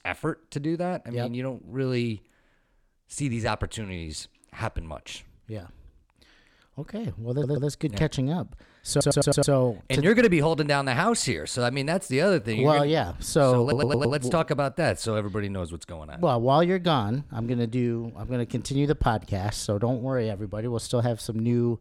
effort to do that i yep. mean you don't really see these opportunities happen much yeah Okay, well that's good yeah. catching up. So and you're th- going to be holding down the house here. So I mean that's the other thing. You're well, gonna, yeah. So, so let's w- talk about that. So everybody knows what's going on. Well, while you're gone, I'm going to do. I'm going to continue the podcast. So don't worry, everybody. We'll still have some new